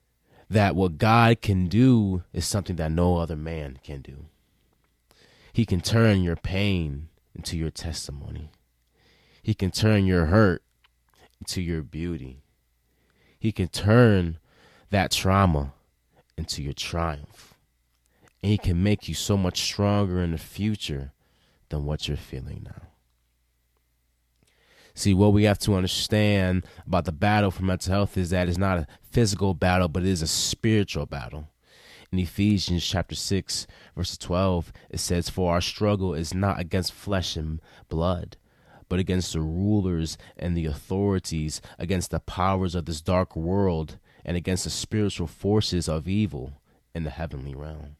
that what god can do is something that no other man can do he can turn your pain into your testimony he can turn your hurt into your beauty he can turn that trauma into your triumph and he can make you so much stronger in the future than what you're feeling now see what we have to understand about the battle for mental health is that it's not a Physical battle, but it is a spiritual battle. In Ephesians chapter 6, verse 12, it says, For our struggle is not against flesh and blood, but against the rulers and the authorities, against the powers of this dark world, and against the spiritual forces of evil in the heavenly realm.